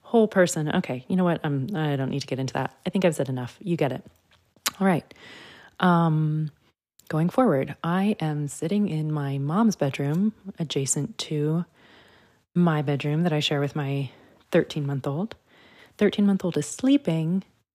whole person. Okay, you know what? I'm I don't need to get into that. I think I've said enough. You get it. All right. Um going forward, I am sitting in my mom's bedroom adjacent to my bedroom that I share with my 13-month-old. 13-month-old is sleeping.